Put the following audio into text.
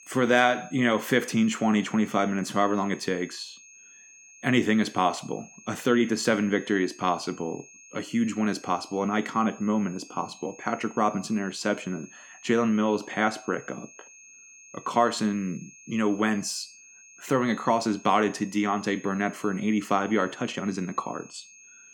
For that, you know, 15, 20, 25 minutes, however long it takes, anything is possible. A 30 to 7 victory is possible. A huge one is possible. An iconic moment is possible. A Patrick Robinson interception Jalen Mills pass breakup. A Carson, you know, Wentz throwing across his body to Deontay Burnett for an 85-yard touchdown is in the cards.